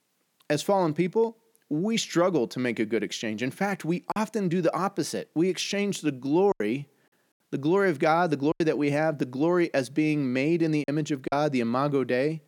As fallen people, we struggle to make a good exchange. In fact, we often do the opposite we exchange the glory. The glory of God, the glory that we have, the glory as being made in the image of God, the imago Dei,